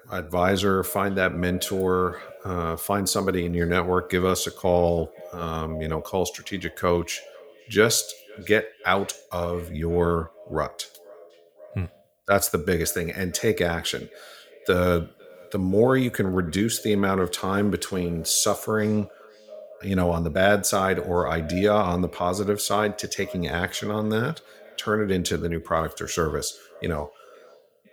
advisor, find that mentor, uh, find somebody in your network. Give us a call. Um, you know, call strategic coach. Just get out of your rut. Hmm. That's the biggest thing, and take action. the The more you can reduce the amount of time between suffering you know on the bad side or idea on the positive side to taking action on that turn it into the new product or service you know